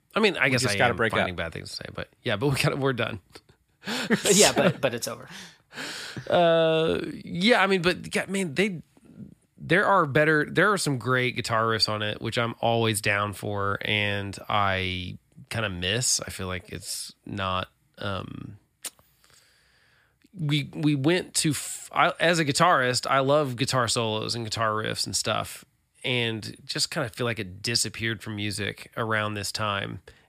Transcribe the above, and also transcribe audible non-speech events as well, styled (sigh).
I mean I we guess just I just gotta am break finding out. bad things to say, but yeah, but we got we're done. (laughs) so. Yeah, but but it's over. (laughs) uh yeah, I mean, but I yeah, mean they there are better there are some great guitarists on it, which I'm always down for and I kind of miss. I feel like it's not um we we went to I, as a guitarist, I love guitar solos and guitar riffs and stuff and just kind of feel like it disappeared from music around this time